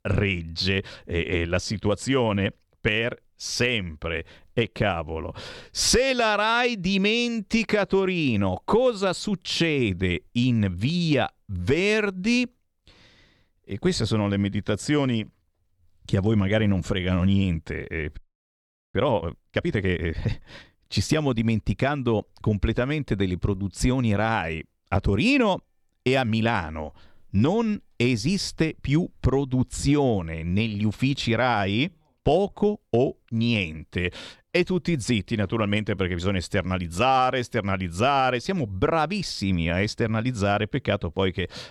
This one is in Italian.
regge eh, eh, la situazione per sempre e cavolo se la RAI dimentica torino cosa succede in via verdi e queste sono le meditazioni che a voi magari non fregano niente eh, però eh, capite che eh, ci stiamo dimenticando completamente delle produzioni RAI a torino e a milano non esiste più produzione negli uffici RAI? Poco o niente. E tutti zitti naturalmente perché bisogna esternalizzare, esternalizzare, siamo bravissimi a esternalizzare, peccato poi che